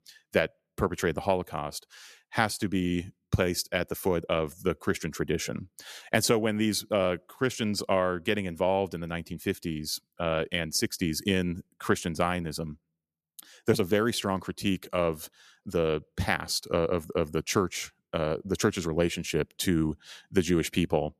that Perpetrate the Holocaust has to be placed at the foot of the Christian tradition. And so when these uh, Christians are getting involved in the 1950s uh, and 60s in Christian Zionism, there's a very strong critique of the past, uh, of, of the church. Uh, the church's relationship to the Jewish people.